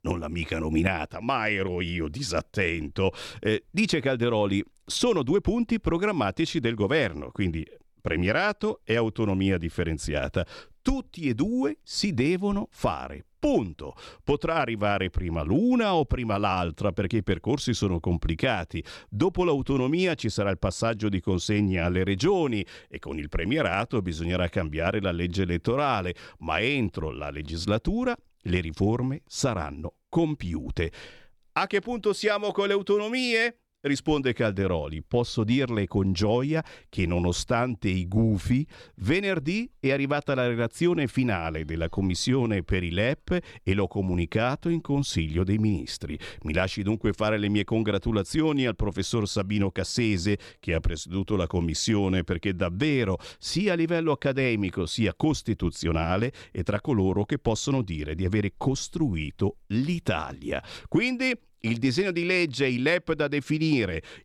non l'ha mica nominata, ma ero io disattento, eh, dice Calderoli: sono due punti programmatici del governo, quindi premierato e autonomia differenziata. Tutti e due si devono fare. Punto. Potrà arrivare prima l'una o prima l'altra perché i percorsi sono complicati. Dopo l'autonomia ci sarà il passaggio di consegne alle regioni e con il premierato bisognerà cambiare la legge elettorale. Ma entro la legislatura le riforme saranno compiute. A che punto siamo con le autonomie? Risponde Calderoli: Posso dirle con gioia che, nonostante i gufi, venerdì è arrivata la relazione finale della commissione per il LEP e l'ho comunicato in consiglio dei ministri. Mi lasci dunque fare le mie congratulazioni al professor Sabino Cassese, che ha presieduto la commissione perché, davvero, sia a livello accademico sia costituzionale, è tra coloro che possono dire di avere costruito l'Italia. Quindi. Il disegno di legge, i LEP da definire.